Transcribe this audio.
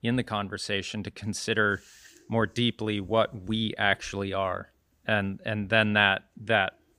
in the conversation to consider more deeply what we actually are. and and then that that